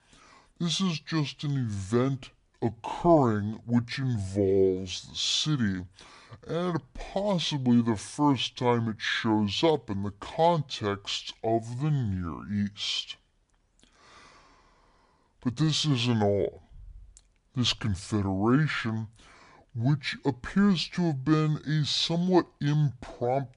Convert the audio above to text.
This is just an event occurring which involves the city, and possibly the first time it shows up in the context of the Near East. But this isn't all. This confederation, which appears to have been a somewhat